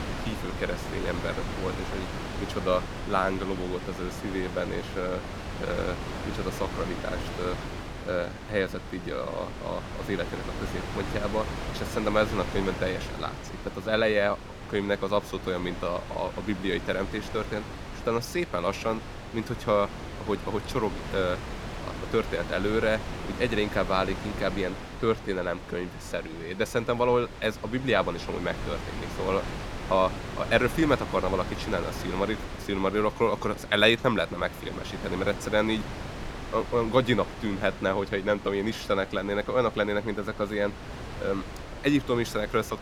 hívő keresztény ember volt, és hogy micsoda láng lobogott az ő szívében, és ö, ö, micsoda szakralitást helyezett így az életének a középpontjába, és ezt szerintem ezen a könyvön teljesen látszik. Tehát az eleje a könyvnek az abszolút olyan, mint a, a bibliai teremtés történt, és utána szépen lassan, mint hogyha hogy, ahogy sorog a történet előre, úgy egyre inkább válik inkább ilyen történelemkönyv könyv szerűvé. De szerintem valahol ez a bibliában is amúgy megtörténik. Szóval ha, ha erről filmet akarna valaki csinálni a Silmaril, Silmar-il akkor, akkor az elejét nem lehetne megfilmesíteni, mert egyszerűen így gagyinak tűnhetne, hogyha egy nem tudom, ilyen istenek lennének, olyanok lennének, mint ezek az ilyen egyiptomi istenekről